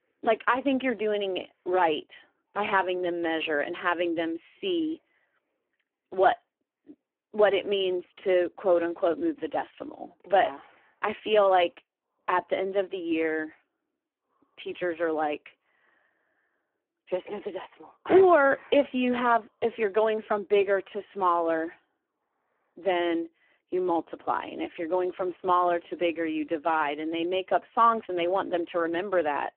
like i think you're doing it right by having them measure and having them see what what it means to quote unquote move the decimal. But yeah. I feel like at the end of the year teachers are like just move the decimal. or if you have if you're going from bigger to smaller then you multiply and if you're going from smaller to bigger you divide and they make up songs and they want them to remember that